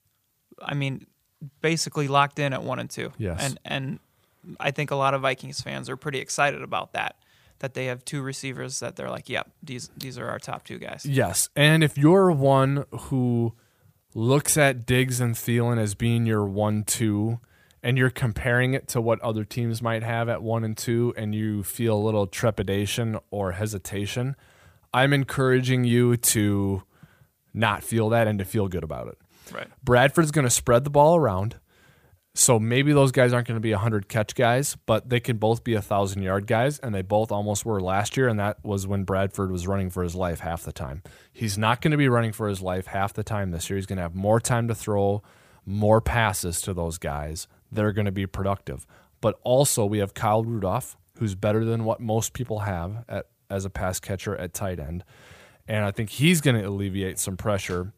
I mean, basically locked in at one and two. Yes. And, and I think a lot of Vikings fans are pretty excited about that. That they have two receivers that they're like, yep, these, these are our top two guys. Yes, and if you're one who looks at Diggs and Thielen as being your one two, and you're comparing it to what other teams might have at one and two, and you feel a little trepidation or hesitation, I'm encouraging you to not feel that and to feel good about it. Right, Bradford's going to spread the ball around. So, maybe those guys aren't going to be 100 catch guys, but they can both be 1,000 yard guys, and they both almost were last year, and that was when Bradford was running for his life half the time. He's not going to be running for his life half the time this year. He's going to have more time to throw, more passes to those guys. They're going to be productive. But also, we have Kyle Rudolph, who's better than what most people have at as a pass catcher at tight end. And I think he's going to alleviate some pressure